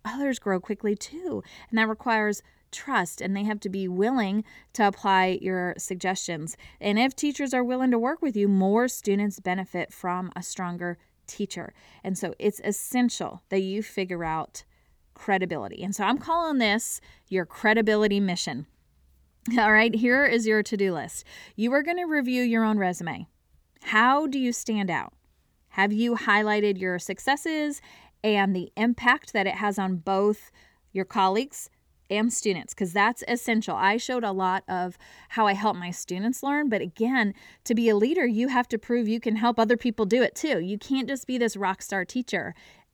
others grow quickly too. And that requires Trust and they have to be willing to apply your suggestions. And if teachers are willing to work with you, more students benefit from a stronger teacher. And so it's essential that you figure out credibility. And so I'm calling this your credibility mission. All right, here is your to do list you are going to review your own resume. How do you stand out? Have you highlighted your successes and the impact that it has on both your colleagues? And students, because that's essential. I showed a lot of how I help my students learn, but again, to be a leader, you have to prove you can help other people do it too. You can't just be this rock star teacher.